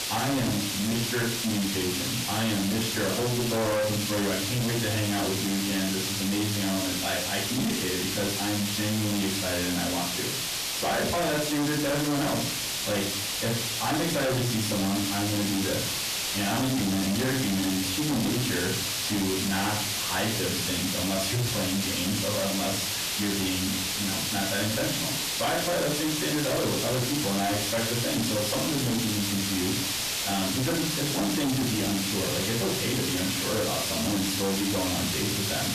I am Mr. Communication. I am Mr. Hold the door open for you. I can't wait to hang out with you again. This was amazing. I want to, I, I communicated because I'm genuinely excited and I want to. So I apply that standard to everyone else. Like, if I'm excited to see someone, I'm going to do this. And I'm a human, and you're a human, and it's human nature to not hide those things unless you're playing games or unless you're being, you know, not that intentional. So I apply that same standard to other other people, and I expect the same. So if someone is making me confused, um, because it's it's one thing to be unsure, like it's okay to be unsure about someone and still be going on dates with them,